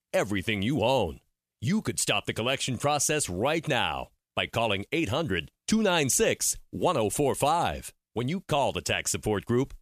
everything you own. You could stop the collection process right now by calling 800 296 1045. When you call the tax support group,